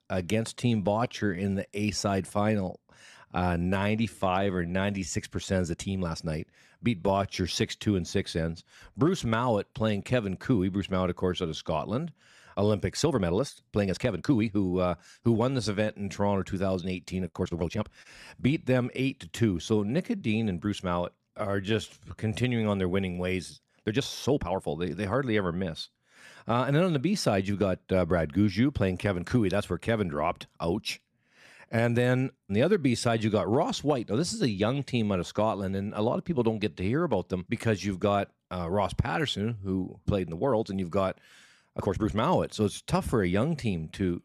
against team Botcher in the A side final, uh, 95 or 96% as a team last night beat Botcher six, two and six ends Bruce Mallet playing Kevin Cooey, Bruce Mallet, of course, out of Scotland, Olympic silver medalist playing as Kevin Cooey, who, uh, who won this event in Toronto, 2018, of course, the world champ beat them eight to two. So nicodine and Bruce Mallett are just continuing on their winning ways. They're just so powerful. They, they hardly ever miss. Uh, and then on the B side, you've got uh, Brad Guju playing Kevin Cooey. That's where Kevin dropped. Ouch. And then on the other B side, you've got Ross White. Now, this is a young team out of Scotland, and a lot of people don't get to hear about them because you've got uh, Ross Patterson, who played in the Worlds, and you've got, of course, Bruce Mowat. So it's tough for a young team to